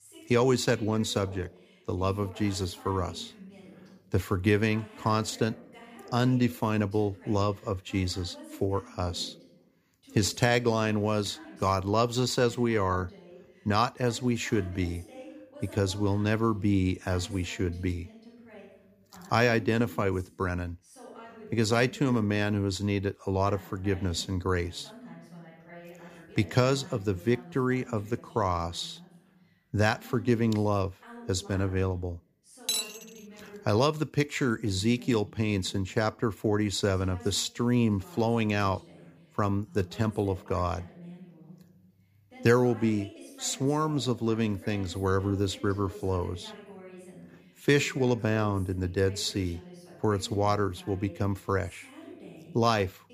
He always had one subject the love of Jesus for us. The forgiving, constant, undefinable love of Jesus for us. His tagline was God loves us as we are, not as we should be, because we'll never be as we should be. I identify with Brennan because I too am a man who has needed a lot of forgiveness and grace. Because of the victory of the cross, that forgiving love has been available. I love the picture Ezekiel paints in chapter 47 of the stream flowing out from the temple of God. There will be swarms of living things wherever this river flows. Fish will abound in the Dead Sea, for its waters will become fresh. Life